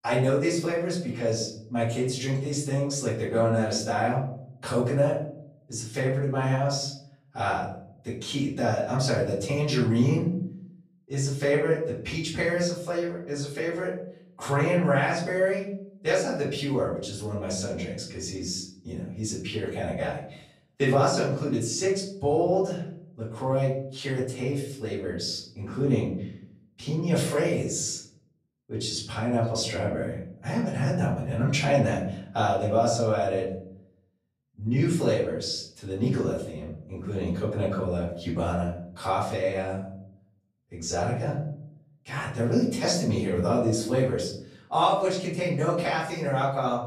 I know these flavors because my kids drink these things like they're going out of style. Coconut. Is a favorite of my house. Uh, the key, that I'm sorry, the tangerine is a favorite. The peach pear is a flavor is a favorite. Cran raspberry. They also have the pure, which is one my son drinks because he's you know he's a pure kind of guy. They've also included six bold Lacroix Curate flavors, including Pina Fraise, which is pineapple strawberry. I haven't had that one, and I'm trying that. Uh, they've also added. New flavors to the Nicola theme, including coconut cola, Cubana, cafea, uh, exotica. God, they're really testing me here with all these flavors, all of which contain no caffeine or alcohol,